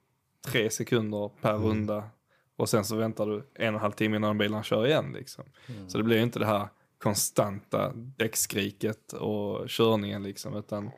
3 sekunder per runda. Mm. Och sen så väntar du en och en halv timme innan de bilarna kör igen liksom. ja. Så det blir ju inte det här konstanta däckskriket och körningen liksom. Utan